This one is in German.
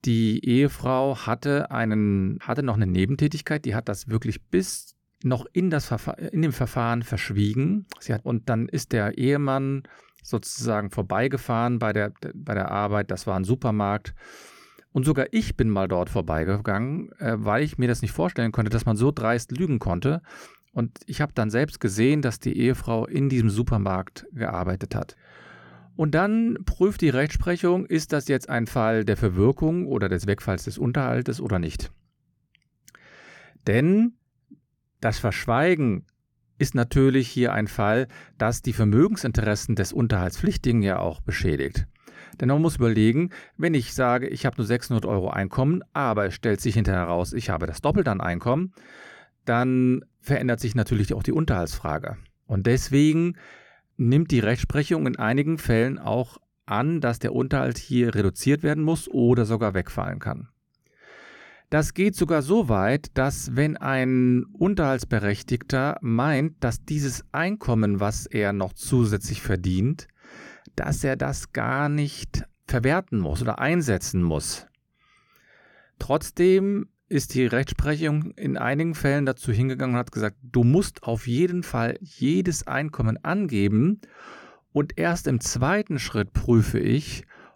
die Ehefrau hatte, einen, hatte noch eine Nebentätigkeit. Die hat das wirklich bis noch in, das Verfahren, in dem Verfahren verschwiegen. Sie hat, und dann ist der Ehemann sozusagen vorbeigefahren bei der, bei der Arbeit. Das war ein Supermarkt. Und sogar ich bin mal dort vorbeigegangen, weil ich mir das nicht vorstellen konnte, dass man so dreist lügen konnte. Und ich habe dann selbst gesehen, dass die Ehefrau in diesem Supermarkt gearbeitet hat. Und dann prüft die Rechtsprechung, ist das jetzt ein Fall der Verwirkung oder des Wegfalls des Unterhaltes oder nicht. Denn das Verschweigen ist natürlich hier ein Fall, dass die Vermögensinteressen des Unterhaltspflichtigen ja auch beschädigt. Denn man muss überlegen, wenn ich sage, ich habe nur 600 Euro Einkommen, aber es stellt sich hinterher heraus, ich habe das Doppelte an Einkommen, dann verändert sich natürlich auch die Unterhaltsfrage. Und deswegen nimmt die Rechtsprechung in einigen Fällen auch an, dass der Unterhalt hier reduziert werden muss oder sogar wegfallen kann. Das geht sogar so weit, dass wenn ein Unterhaltsberechtigter meint, dass dieses Einkommen, was er noch zusätzlich verdient, dass er das gar nicht verwerten muss oder einsetzen muss. Trotzdem ist die Rechtsprechung in einigen Fällen dazu hingegangen und hat gesagt, du musst auf jeden Fall jedes Einkommen angeben und erst im zweiten Schritt prüfe ich,